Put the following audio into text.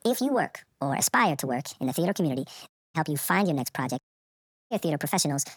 If you work or aspire to work in the theater community, help you find your next project. hire theater professionals,